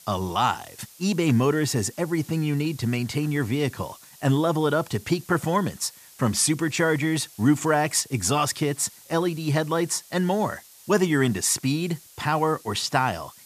alive. eBay Motors has everything you need to maintain your vehicle and level it up to peak performance from superchargers, roof racks, exhaust kits, LED headlights, and more. Whether you're into speed, Power or style,